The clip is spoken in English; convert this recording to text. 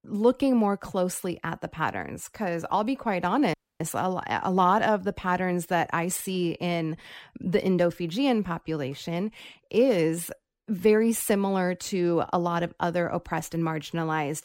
looking more closely at the patterns. Because I'll be quite honest, a lot of the patterns that I see in the Indo Fijian population is. Very similar to a lot of other oppressed and